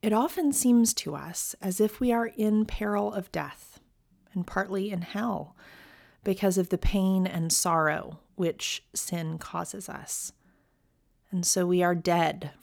it often seems to us as if we are in peril of death and partly in hell because of the pain and sorrow. Which sin causes us. And so we are dead